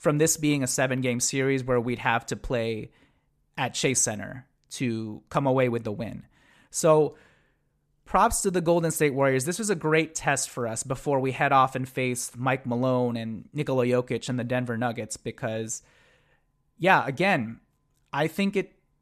from this being a seven game series where we'd have to play at Chase Center to come away with the win. So props to the Golden State Warriors. This was a great test for us before we head off and face Mike Malone and Nikola Jokic and the Denver Nuggets because. Yeah, again, I think it